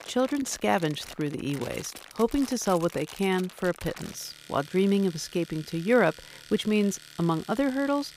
children scavenge through the e waste, hoping to sell what they can for a pittance, while dreaming of escaping to Europe, which means, among other hurdles,